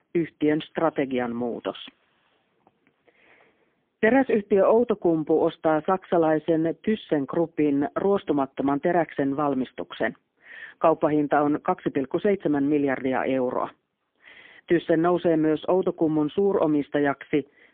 yhtiön strategian muutos. Teräsyhtiö Outokumpu ostaa saksalaisen Thyssenkruppin ruostumattoman teräksen valmistuksen. Kauppahinta on 2,7 miljardia euroa. Tyssen nousee myös Outokummun suuromistajaksi,